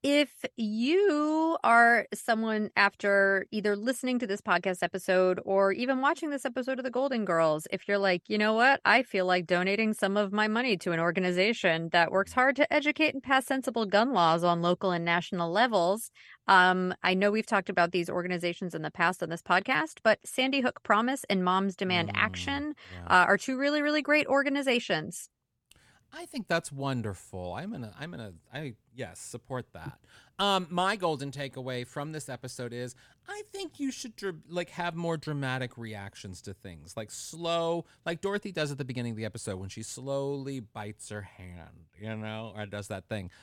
If you are someone after either listening to this podcast episode or even watching this episode of the Golden Girls, if you're like, you know what, I feel like donating some of my money to an organization that works hard to educate and pass sensible gun laws on local and national levels. Um, I know we've talked about these organizations in the past on this podcast, but Sandy Hook Promise and Moms Demand mm, Action yeah. uh, are two really, really great organizations. I think that's wonderful. I'm gonna I'm gonna I, yes, support that. Um, my golden takeaway from this episode is I think you should like have more dramatic reactions to things like slow, like Dorothy does at the beginning of the episode when she slowly bites her hand, you know or does that thing.